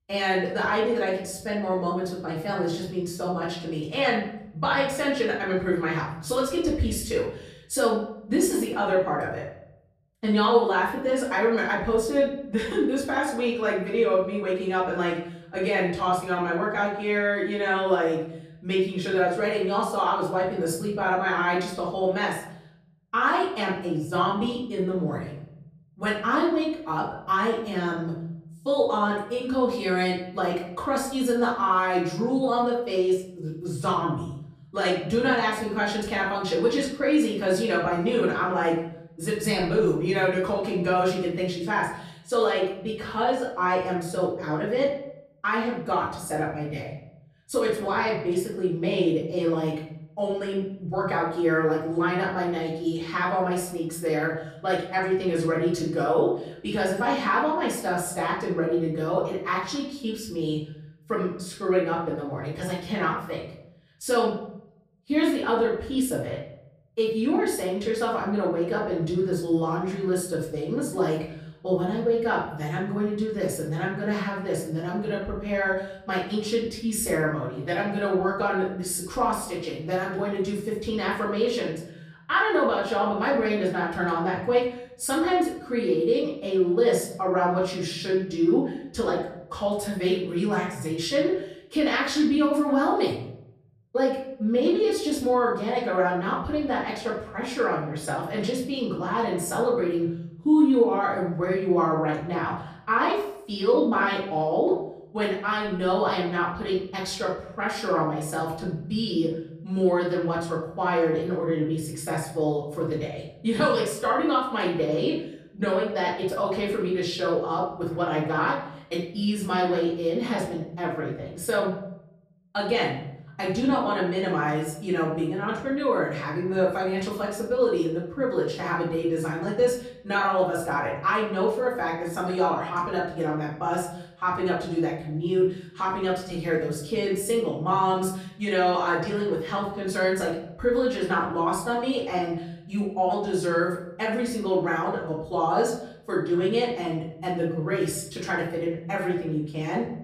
and the idea that I could spend more moments with my family just means so much to me. And by extension, I'm improving my health. So let's get to piece two. So this is the other part of it, and y'all will laugh at this. I remember I posted this past week like video of me waking up and like again tossing on my workout gear. You know, like making sure that I was ready. And y'all saw I was wiping the sleep out of my eye. Just a whole mess. I am a zombie in the morning. When I wake up, I am full on incoherent, like crusties in the eye, drool on the face, z- zombie. Like, do not ask me questions, cannot function, which is crazy because, you know, by noon, I'm like zip, zam, boom. You know, Nicole can go, she can think, she's fast. So, like, because I am so out of it, I have got to set up my day. So, it's why I basically made a like, only workout gear, like line up my Nike, have all my sneaks there, like everything is ready to go. Because if I have all my stuff stacked and ready to go, it actually keeps me from screwing up in the morning because I cannot think. So here's the other piece of it. If you're saying to yourself I'm going to wake up and do this laundry list of things like, well when I wake up then I'm going to do this and then I'm going to have this and then I'm going to prepare my ancient tea ceremony, then I'm going to work on this cross stitching, then I'm going to do 15 affirmations. I don't know about y'all, but my brain does not turn on that quick. Sometimes creating a list around what you should do to like cultivate relaxation can actually be overwhelming. Like Maybe it's just more organic around not putting that extra pressure on yourself and just being glad and celebrating who you are and where you are right now. I feel my all when I know I am not putting extra pressure on myself to be more than what's required in order to be successful for the day. You know, like starting off my day, knowing that it's okay for me to show up with what I got and ease my way in has been everything. So, again, I do not want to minimize, you know, being an entrepreneur and having the financial flexibility and the privilege to have a day design like this. Not all of us got it. I know for a fact that some of y'all are hopping up to get on that bus, hopping up to do that commute, hopping up to take care of those kids. Single moms, you know, uh, dealing with health concerns. Like, privilege is not lost on me, and you all deserve every single round of applause for doing it and and the grace to try to fit in everything you can.